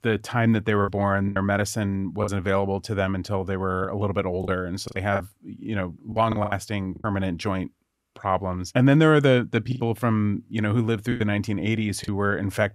the time that they were born their medicine wasn't available to them until they were a little bit older and so they have you know long lasting permanent joint problems and then there are the the people from you know who lived through the 1980s who were